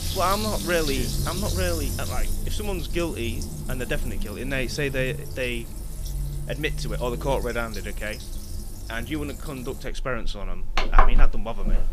well, I'm not it's really. I'm not really like If someone's guilty and they're definitely guilty, and they say they they admit to it, or the court red-handed, okay, and you want to conduct experiments on them, I mean, that don't bother me.